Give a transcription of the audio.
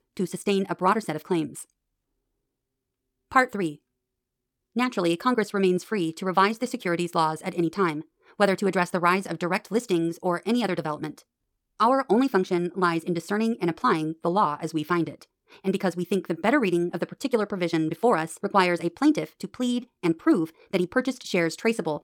to sustain a broader set of claims part 3 Naturally, Congress remains free to revise the securities laws at any time, whether to address the rise of direct listings or any other development. Our only function lies in discerning and applying the law as we find it, and because we think the better reading of the particular provision before us requires a plaintiff to plead and prove that he purchased shares traceable